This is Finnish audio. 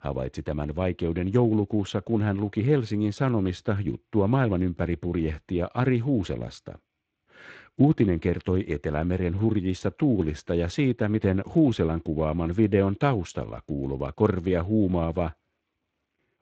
havaitsi tämän vaikeuden joulukuussa, kun hän luki Helsingin sanomista juttua maailman ympäri purjehtia Ari Huuselasta. Uutinen kertoi Etelämeren hurjissa tuulista ja siitä, miten Huuselan kuvaaman videon taustalla kuuluva, korvia huumaava,